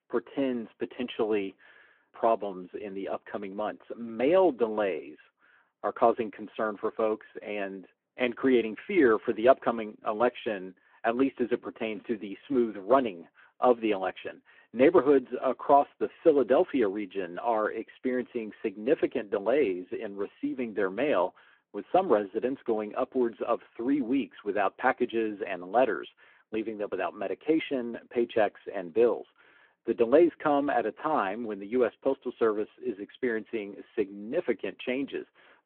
portends potentially problems in the upcoming months. mail delays are causing concern for folks and and creating fear for the upcoming election at least as it pertains to the smooth running of the election neighborhoods across the Philadelphia region are experiencing significant delays in receiving their mail with some residents going upwards of 3 weeks without packages and letters leaving them without medication paychecks and bills the delays come at a time when the U.S. Postal Service is experiencing significant changes.